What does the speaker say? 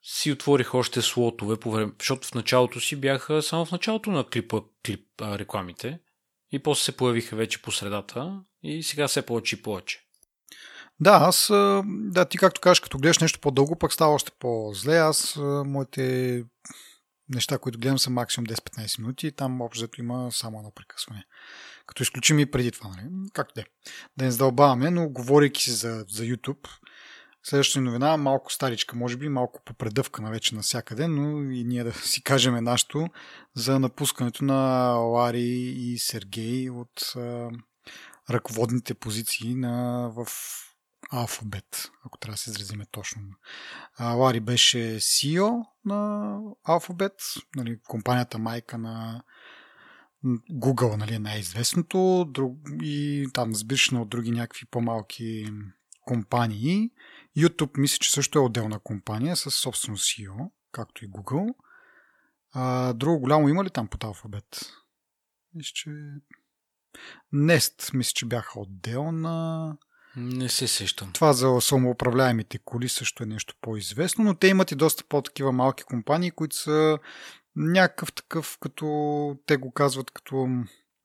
си отворих още слотове по време. Защото в началото си бяха само в началото на клипа клип, рекламите. И после се появиха вече по средата. И сега се плачи, повече, повече. Да, аз. Да, ти, както кажеш, като гледаш нещо по-дълго, пък става още по-зле. Аз, моите неща, които гледам, са максимум 10-15 минути и там общото има само едно прекъсване. Като изключим и преди това. Нали? Както де. Да не задълбаваме, но говорейки за, за, YouTube, следващата новина, малко старичка, може би малко попредъвка на вече навсякъде, но и ние да си кажем нашето за напускането на Лари и Сергей от а, ръководните позиции на, в Алфабет, ако трябва да се изрезиме точно. А, Лари беше CEO на Alphabet, нали, компанията майка на Google, нали, най-известното, друг, и там сбиршена от други някакви по-малки компании. YouTube, мисля, че също е отделна компания, с собствено CEO, както и Google. А, друго голямо има ли там под Alphabet? Мисля, че... Nest, мисля, че бяха отделна... Не се сещам. Това за самоуправляемите коли също е нещо по-известно, но те имат и доста по-такива малки компании, които са някакъв такъв, като те го казват като